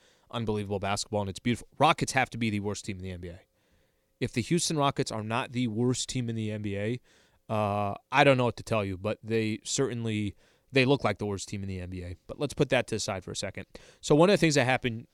unbelievable basketball, and it's beautiful. Rockets have to be the worst team in the NBA. If the Houston Rockets are not the worst team in the NBA, uh, I don't know what to tell you, but they certainly. They look like the worst team in the NBA, but let's put that to the side for a second. So one of the things that happened